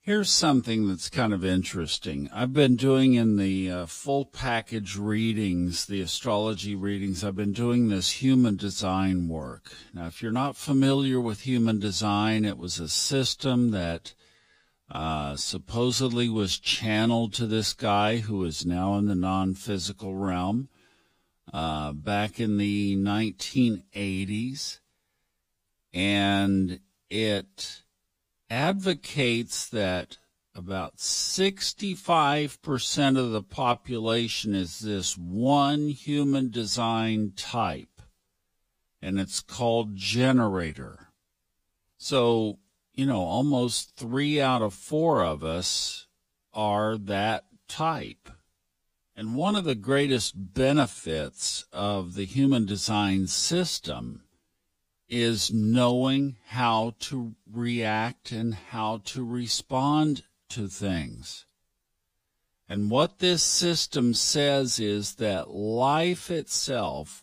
Here's something that's kind of interesting. I've been doing in the uh, full package readings, the astrology readings, I've been doing this human design work. Now, if you're not familiar with human design, it was a system that uh, supposedly was channeled to this guy who is now in the non physical realm uh, back in the 1980s. And it advocates that. About 65% of the population is this one human design type, and it's called generator. So, you know, almost three out of four of us are that type. And one of the greatest benefits of the human design system is knowing how to react and how to respond to things. And what this system says is that life itself